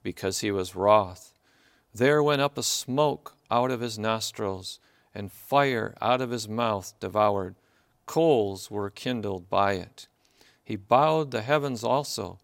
because he was wroth. There went up a smoke out of his nostrils, and fire out of his mouth devoured. Coals were kindled by it. He bowed the heavens also